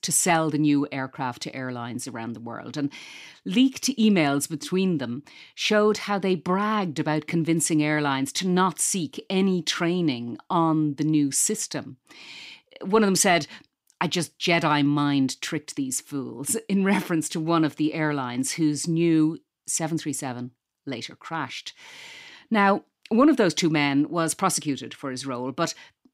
to sell the new aircraft to airlines around the world. And leaked emails between them showed how they bragged about convincing airlines to not seek any training on the new system. One of them said, I just jedi mind tricked these fools in reference to one of the airlines whose new 737 later crashed. Now, one of those two men was prosecuted for his role, but